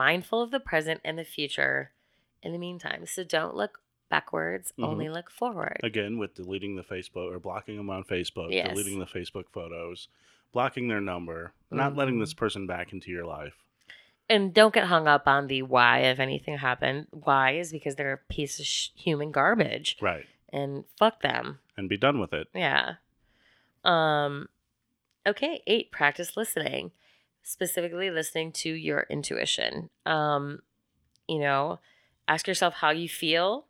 of the present and the future in the meantime. So don't look backwards, mm-hmm. only look forward. Again, with deleting the Facebook or blocking them on Facebook, yes. deleting the Facebook photos, blocking their number, mm-hmm. not letting this person back into your life. And don't get hung up on the why if anything happened. Why is because they're a piece of sh- human garbage. Right. And fuck them. And be done with it. Yeah. Um okay, eight practice listening, specifically listening to your intuition. Um you know, ask yourself how you feel